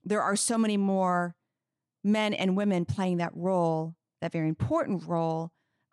there are so many more men and women playing that role that very important role